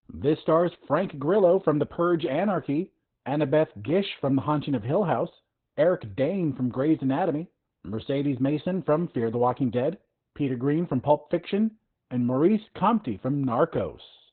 This stars Frank Grillo from The Purge Anarchy, Annabeth Gish from The Haunting of Hill House, Eric Dane from Grey's Anatomy, Mercedes Mason from Fear the Walking Dead, Peter Green from Pulp Fiction, and Maurice Comte from Narcos.